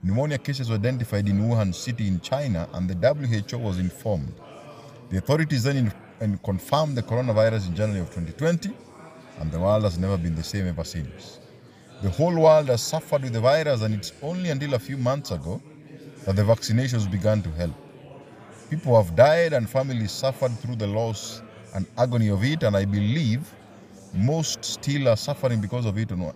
pneumonia cases were identified in Wuhan City in China and the WHO was informed. The authorities then confirmed the coronavirus in January of 2020 and the world has never been the same ever since. The whole world has suffered with the virus and it's only until a few months ago that the vaccinations began to help. People have died and families suffered through the loss and agony of it and I believe. Most still are suffering because of it